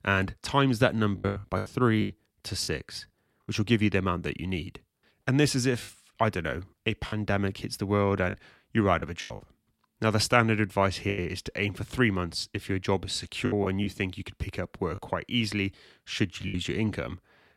and times that number by three to six, which will give you the amount that you need. And this is if, I don't know, a pandemic hits the world and you're out of a job. Now, the standard advice here is to aim for three months if your job is secure and you think you could pick up work quite easily should you lose your income.